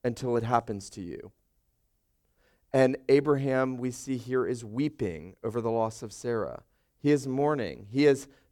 Until it happens to you. And Abraham, we see here, is weeping over the loss of Sarah. He is mourning. He is